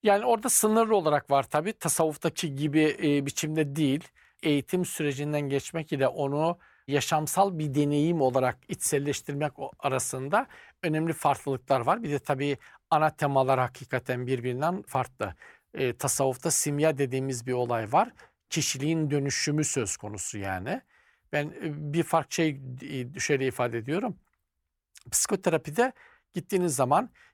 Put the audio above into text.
Yani orada sınırlı olarak var tabi Tasavvuftaki gibi biçimde değil. Eğitim sürecinden geçmek ile onu yaşamsal bir deneyim olarak içselleştirmek arasında önemli farklılıklar var. Bir de tabi ana temalar hakikaten birbirinden farklı. Tasavvufta simya dediğimiz bir olay var. Kişiliğin dönüşümü söz konusu yani. Ben bir fark şey şöyle ifade ediyorum. Psikoterapide gittiğiniz zaman